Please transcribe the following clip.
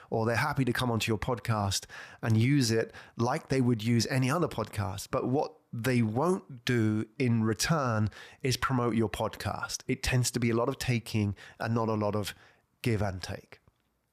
or they're happy to come onto your podcast and use it like they would use any other podcast. But what they won't do in return is promote your podcast. It tends to be a lot of taking and not a lot of give and take.